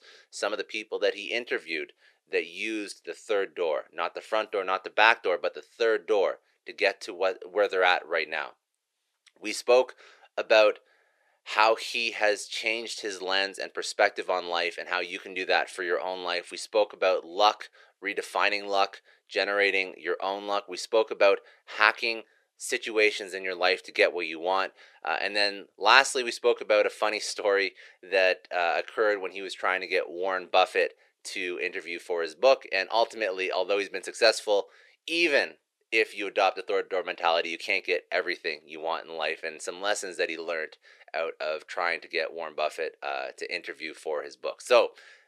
some of the people that he interviewed. That used the third door, not the front door, not the back door, but the third door to get to what where they're at right now. We spoke about how he has changed his lens and perspective on life, and how you can do that for your own life. We spoke about luck, redefining luck, generating your own luck. We spoke about hacking situations in your life to get what you want, uh, and then lastly, we spoke about a funny story that uh, occurred when he was trying to get Warren Buffett to interview for his book and ultimately although he's been successful even if you adopt a third door mentality you can't get everything you want in life and some lessons that he learned out of trying to get warren buffett uh, to interview for his book so